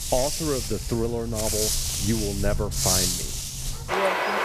author of the thriller novel You Will Never Find Me.